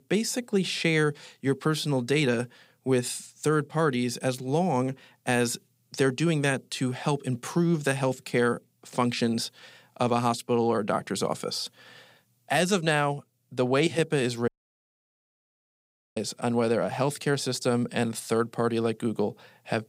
basically share your personal data with third parties as long as they're doing that to help improve the healthcare functions of a hospital or a doctor's office. As of now, the way HIPAA is written, relies on whether a healthcare system and a third party like Google have